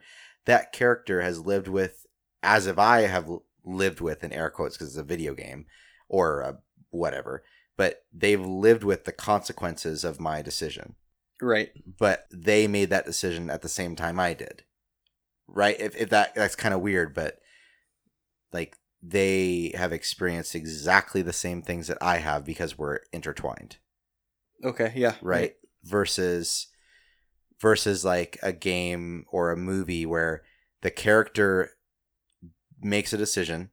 that character has lived with as if i have lived with in air quotes because it's a video game or a whatever but they've lived with the consequences of my decision right but they made that decision at the same time i did right if, if that that's kind of weird but like they have experienced exactly the same things that i have because we're intertwined okay yeah right? right versus versus like a game or a movie where the character makes a decision